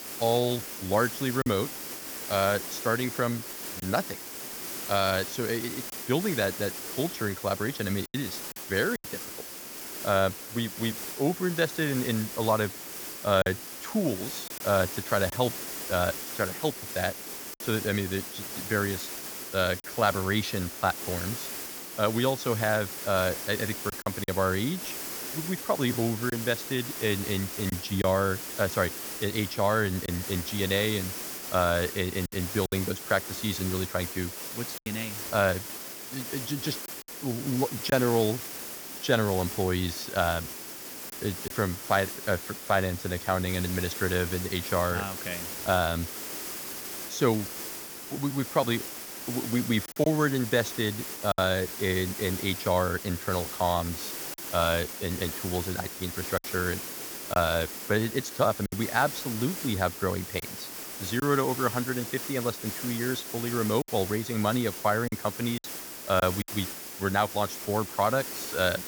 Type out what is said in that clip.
all largely remote, uh, starting from nothing. Uh, so it, it, building that that culture and collaboration, I mean, it is very difficult. Uh, we've we've overinvested in, in a lot of uh, tools uh, to try to help uh, to try to help with that. So that, I mean, the, the various uh, collaboration platforms. Uh, we also have, uh, I think, for a company of our age we've probably over invested in in in GR uh, sorry in HR and in GNA and uh in in building those practices and really trying to what's GNA uh j- just general general employees uh from fi- uh, finance and accounting and administrative and HR ah, okay um so we have probably we we've forward invested uh in in HR internal comms uh, and, and, tools and IT infrastructure and, uh, but it, it's tough. I mean, we absolutely have growing pains zero to over 150 in less than two years, fully remote while raising money, acquiring companies, uh, we, we, we're now launched four products, uh,